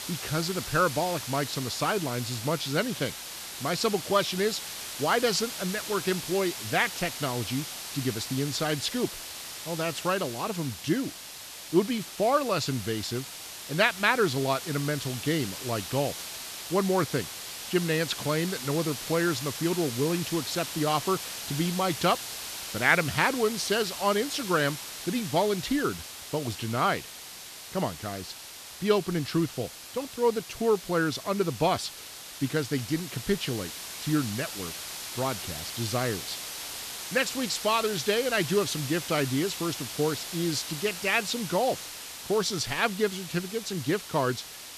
because of the parabolic mics on the sidelines, as much as anything. My simple question is why doesn't a network employ that technology to give us the inside scoop? Oh, well, that's right, a lot of them do. It would be far less invasive and that matters a lot in a mental game like golf one more thing jim nance claimed that no other players in the field were willing to accept the offer to be miked up but adam hadwin says on instagram that he volunteered but was denied come on guys be open and truthful don't throw the tour players under the bus because they didn't capitulate to your network broadcast desires Next week's Father's Day, and I do have some gift ideas. First, of course, is to get dad some golf. Courses have gift certificates and gift cards,